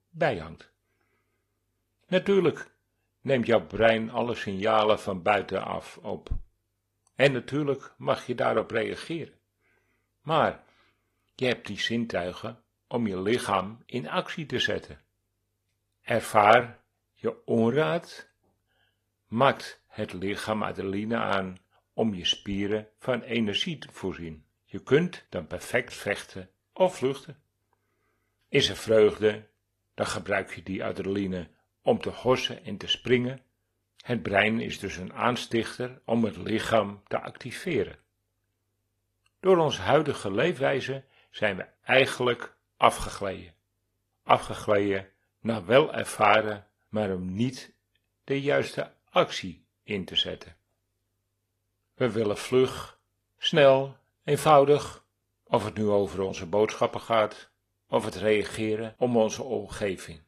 bij hangt. Natuurlijk neemt jouw brein alle signalen van buitenaf op. En natuurlijk mag je daarop reageren. Maar je hebt die zintuigen om je lichaam in actie te zetten. Ervaar je onraad. Maakt het lichaam Adeline aan. Om je spieren van energie te voorzien. Je kunt dan perfect vechten of vluchten. Is er vreugde, dan gebruik je die adrenaline om te horsen en te springen. Het brein is dus een aanstichter om het lichaam te activeren. Door ons huidige leefwijze zijn we eigenlijk afgegleden. Afgegleden naar wel ervaren, maar om niet de juiste actie in te zetten. We willen vlug, snel, eenvoudig, of het nu over onze boodschappen gaat, of het reageren om onze omgeving.